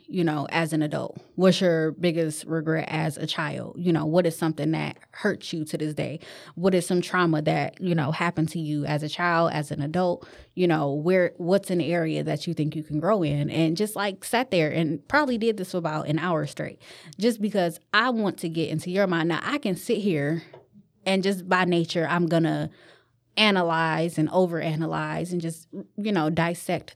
you know, as an adult? what's your biggest regret as a child? you know, what is something that hurts you to this day? what is some trauma that you know happened to you as a child as an adult? you know where what's an area that you think you can grow in and just like sat there and probably did this for about an hour straight just because I want to get into your mind now I can sit here and just by nature, I'm gonna, analyze and overanalyze and just you know dissect